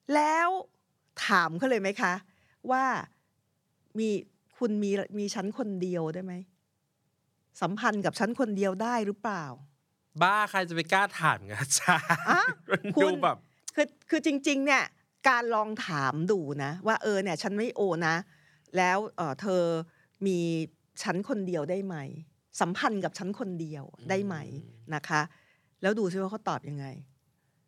แล้วถามเขาเลยไหมคะว่ามีคุณมีมีชันคนเดียวได้ไหมสัมพันธ์กับชันคนเดียวได้หรือเปล่าบ้าใครจะไปกล้าถามไงจ้าดูแบบคือคือจริงๆเนี่ยการลองถามดูนะว่าเออเนี่ยฉันไม่โอนะแล้วเธอมีชั้นคนเดียวได้ไหมสัมพันธ์กับชั้นคนเดียวได้ไหมนะคะแล้วดูซิว่าเขาตอบยังไ